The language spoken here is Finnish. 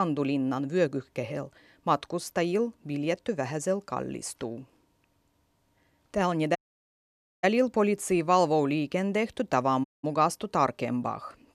vyökyhkehel. Matkustajil biljetty vähäsel kallistuu. Täällä poliisi valvo valvoo liikendehty tavan